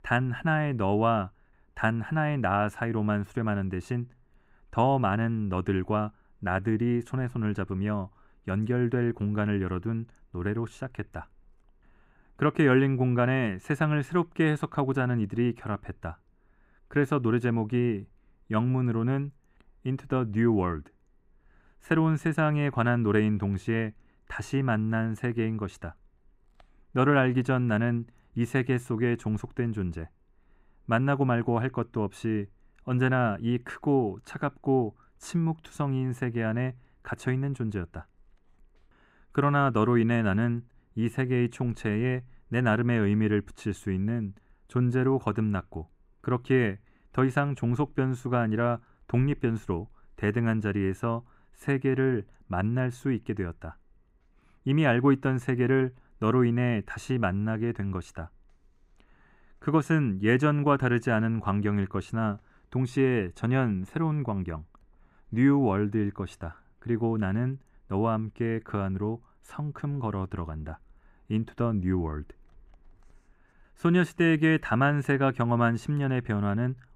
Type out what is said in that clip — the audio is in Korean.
단 하나의 너와 단 하나의 나 사이로만 수렴하는 대신 더 많은 너들과 나들이 손에 손을 잡으며 연결될 공간을 열어둔 노래로 시작했다. 그렇게 열린 공간에 세상을 새롭게 해석하고자 하는 이들이 결합했다. 그래서 노래 제목이 영문으로는 Into the New World. 새로운 세상에 관한 노래인 동시에 다시 만난 세계인 것이다. 너를 알기 전 나는 이 세계 속에 종속된 존재. 만나고 말고 할 것도 없이 언제나 이 크고 차갑고 침묵투성인 세계 안에 갇혀 있는 존재였다. 그러나 너로 인해 나는 이 세계의 총체에 내 나름의 의미를 붙일 수 있는 존재로 거듭났고 그렇게 더 이상 종속 변수가 아니라 독립 변수로 대등한 자리에서. 세계를 만날 수 있게 되었다 이미 알고 있던 세계를 너로 인해 다시 만나게 된 것이다 그것은 예전과 다르지 않은 광경일 것이나 동시에 전혀 새로운 광경, 뉴 월드일 것이다 그리고 나는 너와 함께 그 안으로 성큼 걸어 들어간다 Into the new world 소녀시대에게 다만세가 경험한 10년의 변화는